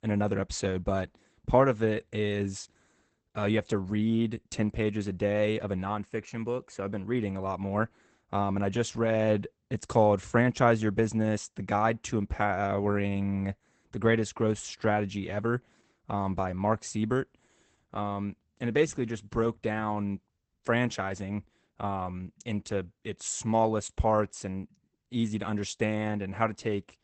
in another episode. But part of it is uh, you have to read 10 pages a day of a nonfiction book. So I've been reading a lot more, um, and I just read. It's called Franchise Your Business: The Guide to Empowering the Greatest Growth Strategy Ever. Um, by mark siebert um, and it basically just broke down franchising um, into its smallest parts and easy to understand and how to take